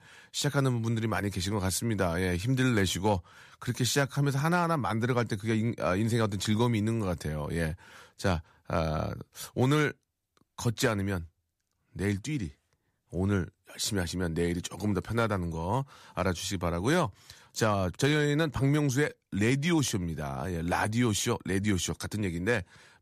시작하는 분들이 많이 계신 것 같습니다. 예, 힘들 내시고, 그렇게 시작하면서 하나하나 만들어갈 때 그게 인생의 어떤 즐거움이 있는 것 같아요. 예. 자, 어, 오늘 걷지 않으면 내일 뛰리. 오늘 열심히 하시면 내일이 조금 더 편하다는 거 알아주시기 바라고요 자, 저희는 박명수의 레디오쇼입니다 예, 라디오쇼, 레디오쇼 같은 얘기인데,